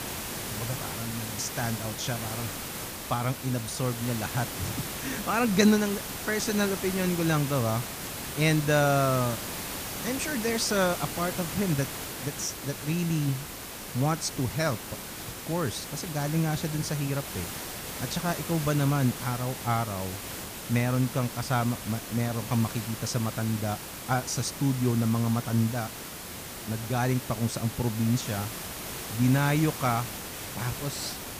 Kumbaga parang nag-stand out siya, parang parang inabsorb niya lahat. parang ng personal opinion ko lang 'to diba? And uh I'm sure there's a a part of him that that's that really wants to help. Of course, kasi galing nga siya din sa hirap eh. At saka ikaw ba naman araw-araw, meron kang kasama, ma, meron kang makikita sa matanda, ah, sa studio ng mga matanda. Naggaling pa kung ang probinsya, dinayo ka tapos